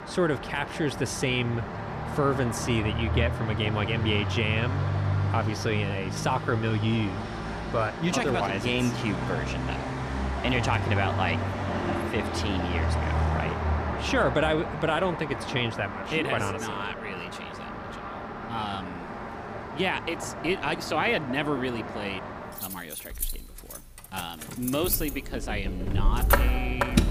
sort of captures the same fervency that you get from a game like nba jam obviously in a soccer milieu but you're otherwise, talking about the gamecube it's... version though and you're talking about like 15 years ago right Sure, but I but I don't think it's changed that much. It quite has honestly. not really changed that much at all. Um, yeah, it's it. I, so I had never really played a Mario Strikers game before, um, mostly because I am not a